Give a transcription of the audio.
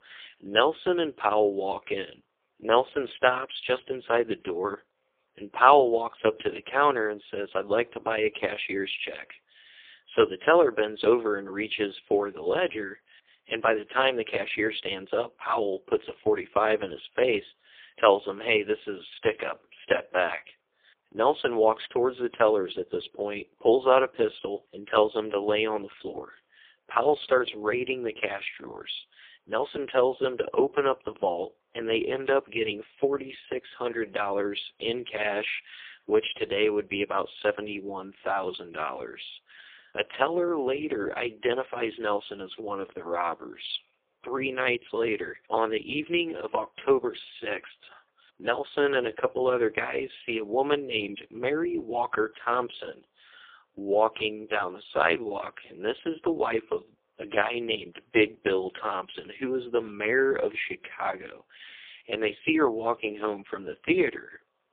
Nelson and Powell walk in. Nelson stops just inside the door, and Powell walks up to the counter and says, "I'd like to buy a cashier's check." So the teller bends over and reaches for the ledger, and by the time the cashier stands up, Powell puts a 45 in his face tells them, "Hey, this is a stick-up. Step back." Nelson walks towards the tellers at this point, pulls out a pistol, and tells them to lay on the floor. Powell starts raiding the cash drawers. Nelson tells them to open up the vault, and they end up getting $4600 in cash, which today would be about $71,000. A teller later identifies Nelson as one of the robbers. Three nights later, on the evening of October 6th, Nelson and a couple other guys see a woman named Mary Walker Thompson walking down the sidewalk. And this is the wife of a guy named Big Bill Thompson, who is the mayor of Chicago. And they see her walking home from the theater,